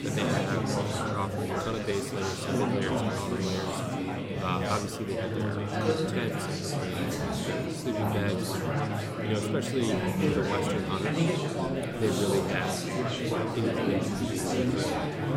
that they have. Uh, they're offering a ton of base layers, some mid layers, some outer layers. Uh, obviously, they had their, their tents and, and uh, sleeping bags. You know, especially for the Western Hunter, they really have um, anything that you can be looking for.